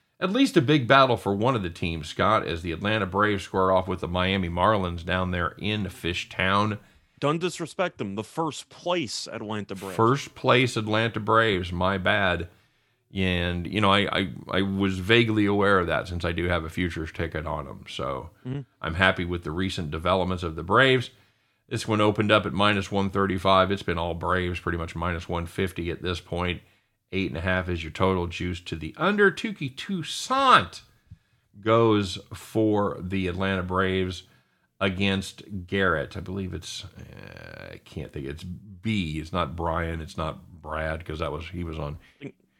at least a big battle for one of the teams, Scott, as the Atlanta Braves square off with the Miami Marlins down there in Fishtown. Don't disrespect them. The first place Atlanta Braves. First place Atlanta Braves. My bad. And, you know, I, I, I was vaguely aware of that since I do have a futures ticket on them. So mm-hmm. I'm happy with the recent developments of the Braves. This one opened up at minus 135. It's been all Braves, pretty much minus 150 at this point. Eight and a half is your total juice to the under. Tukey Toussaint goes for the Atlanta Braves against Garrett. I believe it's uh, I can't think it's B. It's not Brian. It's not Brad because that was he was on. I